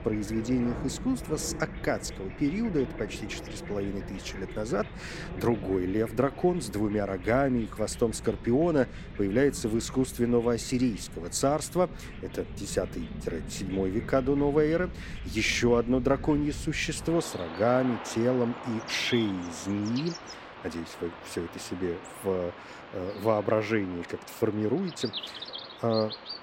произведениях искусства с аккадского периода. Это почти половиной тысячи лет назад. Другой лев-дракон с двумя рогами и хвостом скорпиона появляется в искусстве новоассирийского царства. Это 10-7 века до новой эры. Еще одно драконье существо с рогами, телом и шеей змеи. Надеюсь, вы все это себе в воображении как-то формируете.